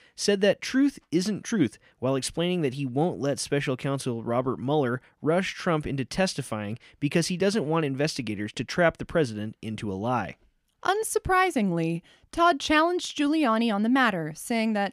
said that truth isn't truth while explaining that he won't let special counsel Robert Mueller rush Trump into testifying because he doesn't want investigators to trap the president into a lie. Unsurprisingly, Todd challenged Giuliani on the matter, saying that